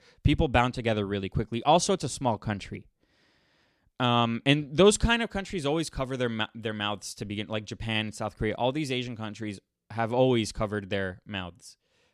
people bound together really quickly also it's a small country um and those kind of countries always cover their ma- their mouths to begin like japan south korea all these asian countries have always covered their mouths.